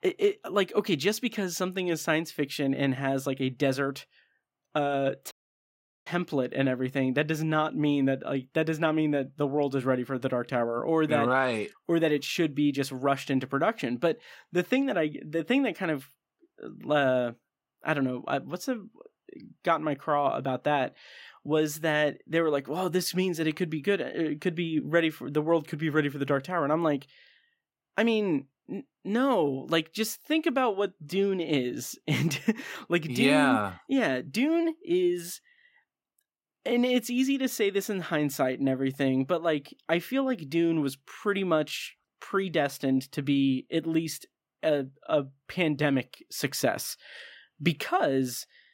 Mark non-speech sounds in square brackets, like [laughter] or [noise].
it, it, like okay just because something is science fiction and has like a desert uh template and everything that does not mean that like that does not mean that the world is ready for the dark tower or that right. or that it should be just rushed into production but the thing that i the thing that kind of uh i don't know I, what's the Got in my craw about that was that they were like, Well, this means that it could be good. It could be ready for the world, could be ready for the dark tower. And I'm like, I mean, n- no, like, just think about what Dune is. And [laughs] like, Dune, yeah, yeah, Dune is, and it's easy to say this in hindsight and everything, but like, I feel like Dune was pretty much predestined to be at least a, a pandemic success because